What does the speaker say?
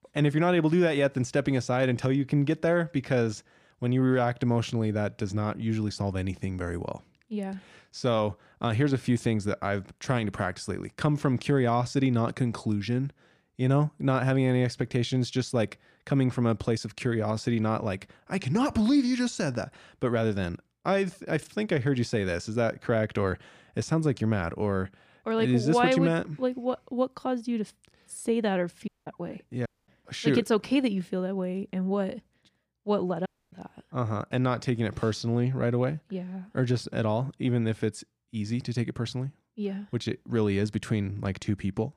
And if you're not able to do that yet, then stepping aside until you can get there because when you react emotionally, that does not usually solve anything very well. Yeah. So uh, here's a few things that I've been trying to practice lately. Come from curiosity, not conclusion. You know, not having any expectations. Just like coming from a place of curiosity, not like I cannot believe you just said that. But rather than I, th- I think I heard you say this. Is that correct? Or it sounds like you're mad. Or or like Is this why what you would, mad like what what caused you to f- say that or feel that way? Yeah. Shoot. Like it's okay that you feel that way. And what? what led up that uh-huh and not taking it personally right away yeah or just at all even if it's easy to take it personally yeah which it really is between like two people